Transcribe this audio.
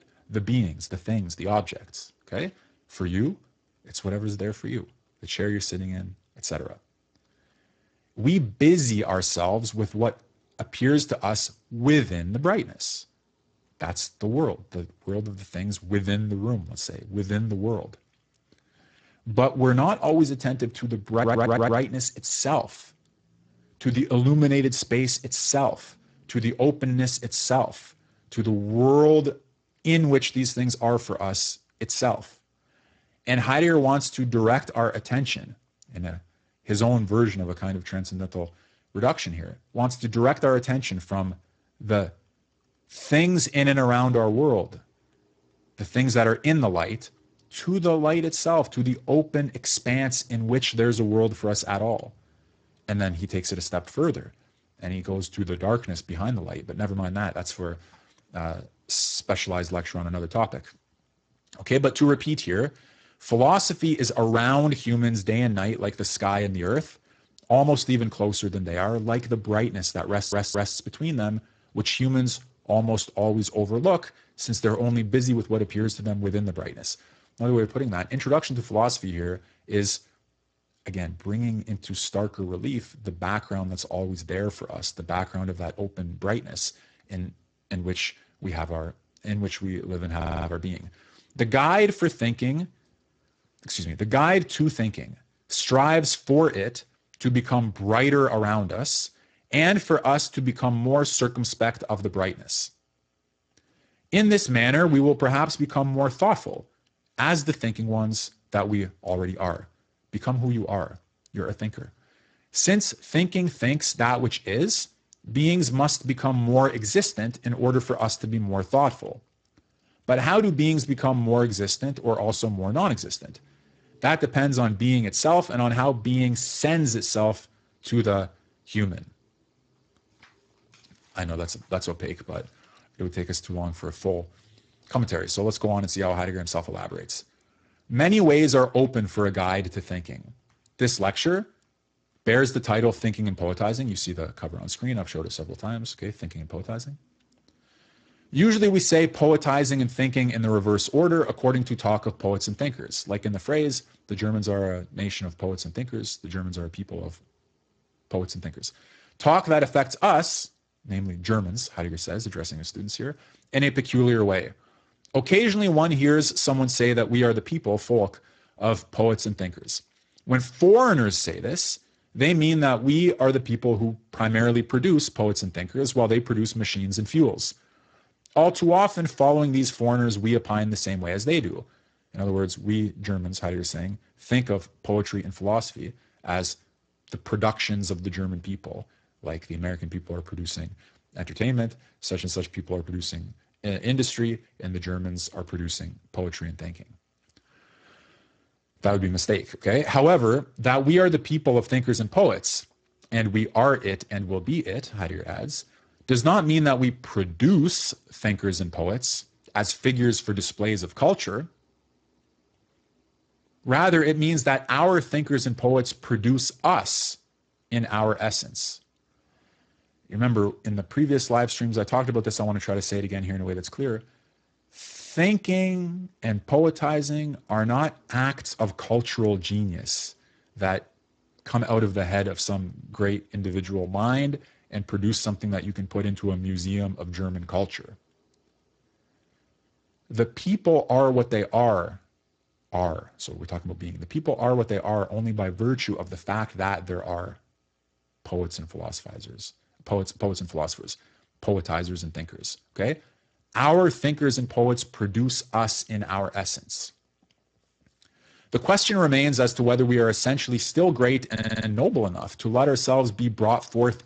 the beings, the things, the objects. Okay, for you, it's whatever's there for you—the chair you're sitting in, etc. We busy ourselves with what appears to us within the brightness. That's the world, the world of the things within the room. Let's say within the world, but we're not always attentive to the brightness itself, to the illuminated space itself, to the openness itself, to the world in which these things are for us itself and heidegger wants to direct our attention in a, his own version of a kind of transcendental reduction here wants to direct our attention from the things in and around our world the things that are in the light to the light itself to the open expanse in which there's a world for us at all and then he takes it a step further and he goes through the darkness behind the light but never mind that that's for uh, specialized lecture on another topic, okay, but to repeat here, philosophy is around humans day and night, like the sky and the earth, almost even closer than they are, like the brightness that rests between them, which humans almost always overlook since they're only busy with what appears to them within the brightness. Another way of putting that introduction to philosophy here is again bringing into starker relief the background that's always there for us, the background of that open brightness in in which we have our in which we live and have our being the guide for thinking excuse me the guide to thinking strives for it to become brighter around us and for us to become more circumspect of the brightness in this manner we will perhaps become more thoughtful as the thinking ones that we already are become who you are you're a thinker since thinking thinks that which is beings must become more existent in order for us to be more thoughtful but how do beings become more existent or also more non-existent that depends on being itself and on how being sends itself to the human i know that's that's opaque but it would take us too long for a full commentary so let's go on and see how Heidegger himself elaborates many ways are open for a guide to thinking this lecture Bears the title Thinking and Poetizing. You see the cover on screen. I've showed it several times. Okay, Thinking and Poetizing. Usually we say poetizing and thinking in the reverse order according to talk of poets and thinkers. Like in the phrase, the Germans are a nation of poets and thinkers, the Germans are a people of poets and thinkers. Talk that affects us, namely Germans, Heidegger says, addressing his students here, in a peculiar way. Occasionally one hears someone say that we are the people, folk, of poets and thinkers. When foreigners say this, they mean that we are the people who primarily produce poets and thinkers while they produce machines and fuels. All too often, following these foreigners, we opine the same way as they do. In other words, we Germans, Heidegger saying, think of poetry and philosophy as the productions of the German people, like the American people are producing entertainment, such and such people are producing industry, and the Germans are producing poetry and thinking. That would be a mistake, okay? However, that we are the people of thinkers and poets, and we are it and will be it, hi to your adds, does not mean that we produce thinkers and poets as figures for displays of culture. Rather, it means that our thinkers and poets produce us in our essence. You remember in the previous live streams, I talked about this. I want to try to say it again here in a way that's clear thinking and poetizing are not acts of cultural genius that come out of the head of some great individual mind and produce something that you can put into a museum of german culture the people are what they are are so we're talking about being the people are what they are only by virtue of the fact that there are poets and philosophers poets poets and philosophers poetizers and thinkers okay Our thinkers and poets produce us in our essence. The question remains as to whether we are essentially still great and noble enough to let ourselves be brought forth